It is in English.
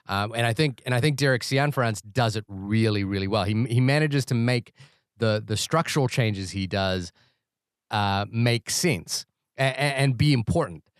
Um, and I think and I think Derek Cianfrance does it really really well. He, he manages to make the the structural changes he does uh, make sense and, and be important.